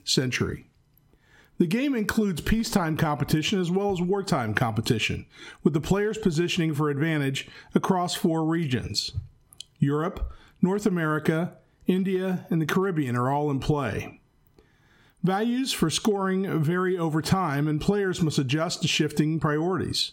century. The game includes peacetime competition as well as wartime competition, with the players positioning for advantage across four regions Europe, North America, India and the Caribbean are all in play. Values for scoring vary over time and players must adjust to shifting priorities.